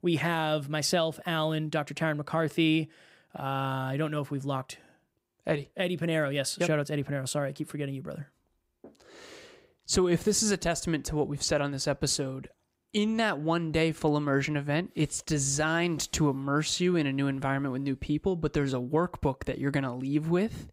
We have myself, Alan, Dr. Tyron McCarthy. Uh, I don't know if we've locked Eddie. Eddie Panero. Yes. Yep. Shout out to Eddie Panero. Sorry, I keep forgetting you, brother. So, if this is a testament to what we've said on this episode, in that one day full immersion event, it's designed to immerse you in a new environment with new people, but there's a workbook that you're going to leave with.